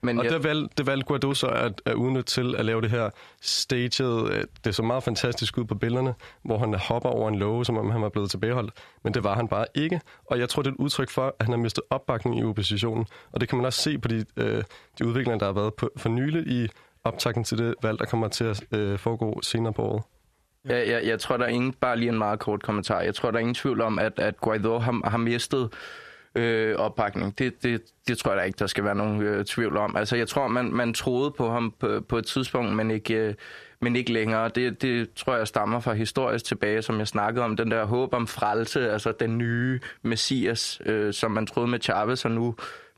Men Og ja. det valg Guaido så er at, at udnyttet til at lave det her staged, det er så meget fantastisk ud på billederne, hvor han hopper over en love, som om han var blevet tilbageholdt, men det var han bare ikke. Og jeg tror, det er et udtryk for, at han har mistet opbakning i oppositionen. Og det kan man også se på de, øh, de udviklinger, der har været på, for nylig i optakken til det valg, der kommer til at øh, foregå senere på året. Ja, jeg, jeg, jeg tror, der er ingen, bare lige en meget kort kommentar. Jeg tror, der er ingen tvivl om, at, at Guaido har, har mistet øh, opbakning. Det, det, det, tror jeg da ikke, der skal være nogen øh, tvivl om. Altså, jeg tror, man, man troede på ham på, på et tidspunkt, men ikke, øh, men ikke længere. Det, det, tror jeg stammer fra historisk tilbage, som jeg snakkede om. Den der håb om frelse, altså den nye messias, øh, som man troede med Chavez og nu